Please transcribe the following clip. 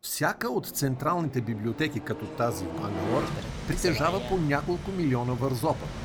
Всяка от централните библиотеки, като тази в Бангалор, притежава по няколко милиона вързопа.